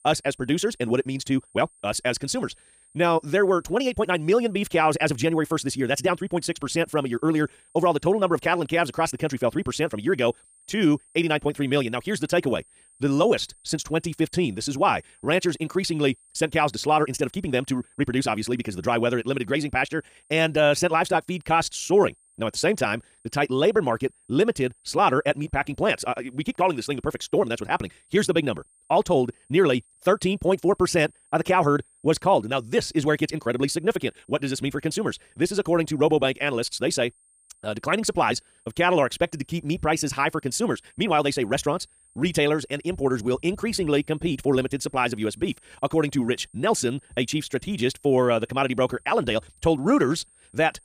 us as producers and what it means to well us as consumers now there were 28.9 million beef cows as of January 1st of this year that's down 3.6% from a year earlier Overall, the total number of cattle and calves across the country fell 3% from a year ago to 89.3 million. Now, here's the takeaway the lowest since 2015. This is why ranchers increasingly sent cows to slaughter instead of keeping them to reproduce, obviously, because of the dry weather. It limited grazing pasture and uh, sent livestock feed costs soaring. Now, at the same time, the tight labor market limited slaughter at meat packing plants. Uh, we keep calling this thing the perfect storm, and that's what's happening. here's the big number. all told, nearly 13.4% of the cow herd was called. now, this is where it gets incredibly significant. what does this mean for consumers? this is according to robobank analysts. they say uh, declining supplies of cattle are expected to keep meat prices high for consumers. meanwhile, they say restaurants, retailers and importers will increasingly compete for limited supplies of u.s. beef. according to rich nelson, a chief strategist for uh, the commodity broker allendale, told reuters that